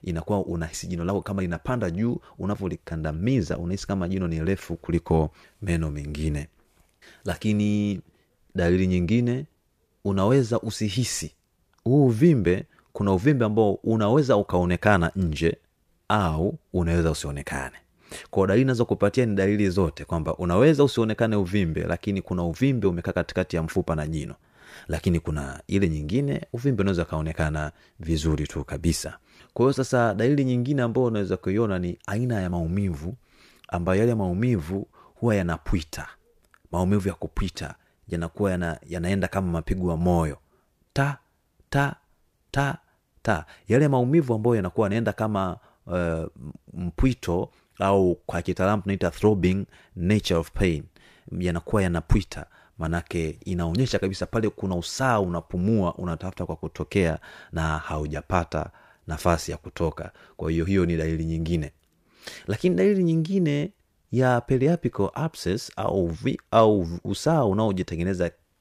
inakua unahisi jinolako kama inapanda juu unavolikandamiza uahisikamajino refuu u uvimbe kuna uvimbe ambao unaweza ukaonekana nje au unaweza usionekane kwao dalili nazokupatia ni dalili zote kwamba unaweza usionekane uvimbe lakini kuna uvimbe umekaa katikati ya mfupa na jino lakini kuna ile nyingine uvimbe unaeza kaonekana vizuri ya yanakuwa ya yana yana, yanaenda kama Uh, mpwito au kwa kitaram unaita yanakuwa yanapwita maanake inaonyesha kabisa pale kuna usaa unapumua unatafuta kwa kutokea na haujapata nafasi ya kutoka kwa hiyo hiyo ni dalili nyingine lakini dalili nyingine ya abscess, au, au usaa unaojitengeneza